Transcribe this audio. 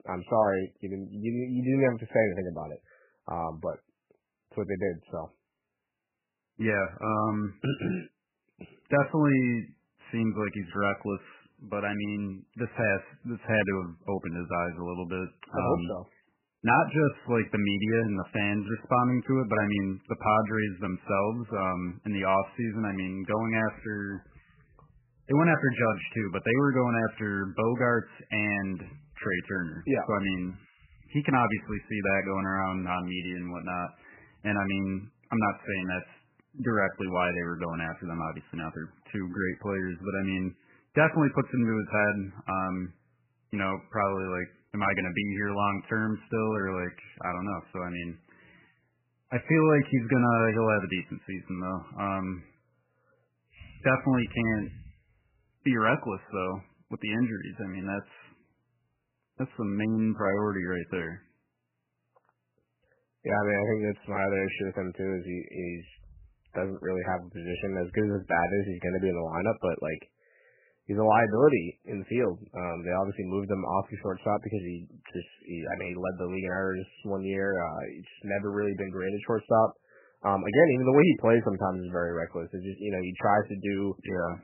I'm sorry you didn't you didn't have to say anything about it uh, but that's what they did so yeah um definitely Seems like he's reckless, but I mean, this has this had to have opened his eyes a little bit. I hope um, so. Not just like the media and the fans responding to it, but I mean, the Padres themselves. Um, in the off season, I mean, going after they went after Judge too, but they were going after Bogarts and Trey Turner. Yeah. So I mean, he can obviously see that going around on media and whatnot. And I mean, I'm not saying that's directly why they were going after them obviously not they're two great players but I mean definitely puts it into his head um you know probably like am I gonna be here long term still or like I don't know so I mean I feel like he's gonna he'll have a decent season though um definitely can't be reckless though with the injuries I mean that's that's the main priority right there yeah I mean I think that's my other issue with him too is he he's doesn't really have a position as good as bad as he's gonna be in the lineup, but like he's a liability in the field. Um they obviously moved him off of shortstop because he just he, I mean he led the league in errors one year. Uh he's just never really been great at shortstop. Um again even the way he plays sometimes is very reckless. It's just you know he tries to do yeah uh